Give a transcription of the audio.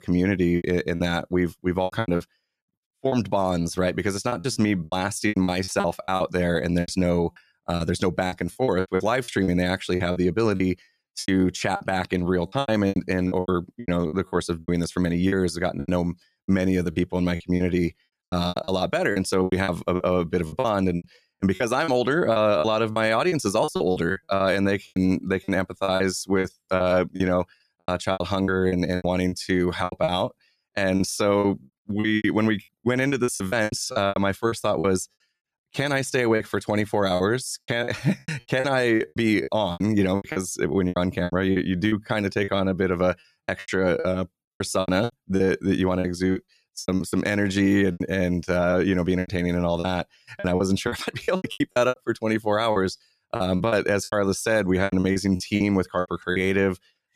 community. In, in that we've we've all kind of formed bonds, right? Because it's not just me blasting myself out there, and there's no uh, there's no back and forth with live streaming. They actually have the ability to chat back in real time, and and over you know the course of doing this for many years, I've gotten to know many of the people in my community uh, a lot better, and so we have a, a bit of a bond and. And because I'm older, uh, a lot of my audience is also older uh, and they can they can empathize with, uh, you know, uh, child hunger and, and wanting to help out. And so we when we went into this event, uh, my first thought was, can I stay awake for 24 hours? Can, can I be on, you know, because when you're on camera, you, you do kind of take on a bit of a extra uh, persona that, that you want to exude. Some some energy and and uh, you know be entertaining and all that and I wasn't sure if I'd be able to keep that up for 24 hours. Uh, but as Carlos said, we had an amazing team with Carper Creative.